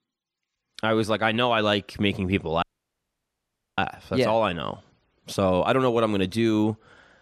I was like, I know I like making people laugh. That's yeah. all I know. So I don't know what I'm going to do.